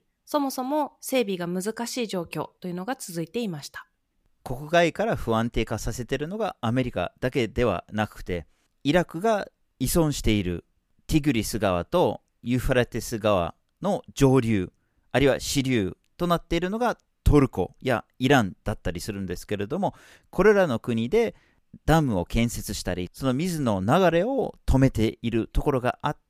そもそも整備が難しい状況というのが続いていました国外から不安定化させてるのがアメリカだけではなくてイラクが依存している。ティグリス川とユーフラティス川の上流あるいは支流となっているのがトルコやイランだったりするんですけれどもこれらの国でダムを建設したりその水の流れを止めているところがあっ